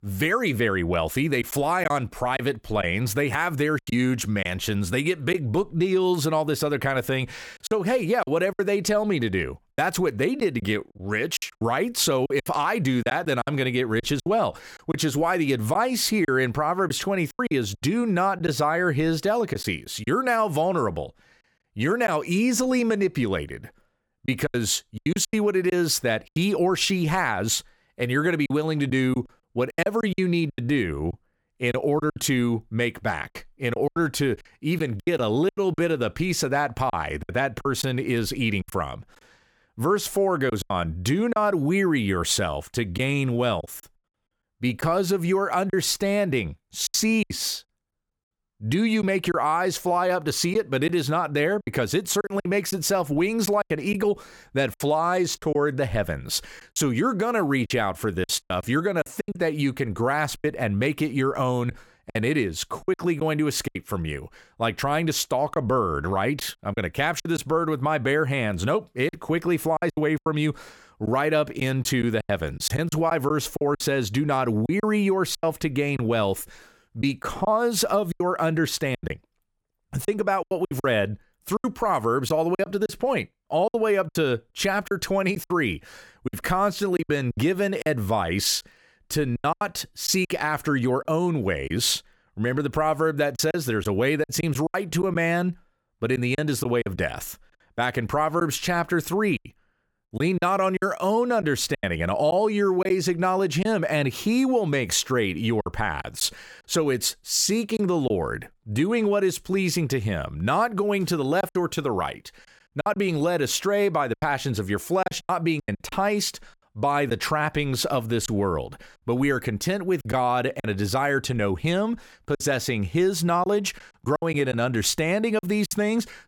Very, very wealthy. They fly on private planes. They have their huge mansions. They get big book deals and all this other kind of thing. So, hey, yeah, whatever they tell me to do, that's what they did to get rich, right? So, if I do that, then I'm going to get rich as well, which is why the advice here in Proverbs 23 is do not desire his delicacies. You're now vulnerable. You're now easily manipulated because you see what it is that he or she has and you're going to be willing to do. Whatever you need to do in order to make back, in order to even get a little bit of the piece of that pie that that person is eating from. Verse 4 goes on: do not weary yourself to gain wealth. Because of your understanding, cease. Do you make your eyes fly up to see it, but it is not there? Because it certainly makes itself wings like an eagle that flies toward the heavens. So you're going to reach out for this stuff. You're going to think that you can grasp it and make it your own, and it is quickly going to escape from you. Like trying to stalk a bird, right? I'm going to capture this bird with my bare hands. Nope, it quickly flies away from you right up into the heavens. Hence why verse 4 says, Do not weary yourself to gain wealth. Because of your understanding. Think about what we've read through Proverbs all the way up to this point, all the way up to chapter 23. We've constantly been given advice to not seek after your own ways. Remember the proverb that says there's a way that seems right to a man, but in the end is the way of death. Back in Proverbs chapter 3, Lean not on your own understanding and all your ways acknowledge Him, and He will make straight your paths. So it's seeking the Lord, doing what is pleasing to Him, not going to the left or to the right, not being led astray by the passions of your flesh, not being enticed by the trappings of this world. But we are content with God and a desire to know Him, possessing His knowledge, growing in an understanding of these things.